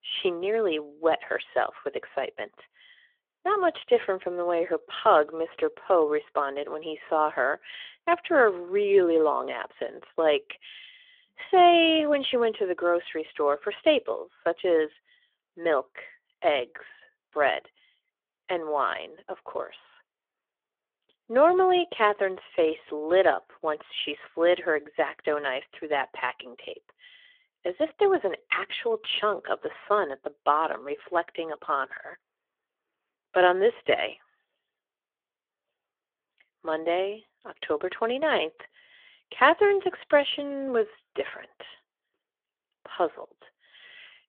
she nearly wet herself with excitement. Not much different from the way her pug, Mr. Poe, responded when he saw her after a really long absence, like, say, when she went to the grocery store for staples, such as milk, eggs, bread. And wine, of course. Normally, Catherine's face lit up once she slid her exacto knife through that packing tape, as if there was an actual chunk of the sun at the bottom reflecting upon her. But on this day, Monday, October 29th, Catherine's expression was different, puzzled.